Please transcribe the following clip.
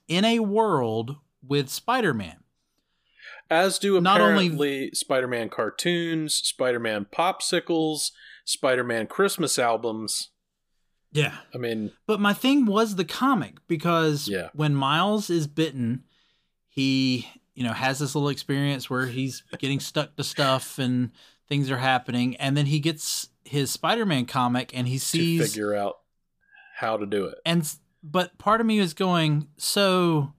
in a world with Spider-Man, as do not only Spider-Man cartoons, Spider-Man popsicles, Spider-Man Christmas albums. Yeah, I mean, but my thing was the comic because yeah. when Miles is bitten, he you know has this little experience where he's getting stuck to stuff and things are happening, and then he gets his Spider-Man comic and he sees to figure out. How to do it, and but part of me is going. So,